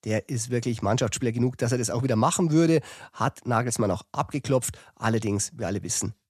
der ist wirklich Mannschaftsspieler genug, dass er das auch wieder machen würde. Hat Nagelsmann auch abgeklopft. Allerdings, wir alle wissen,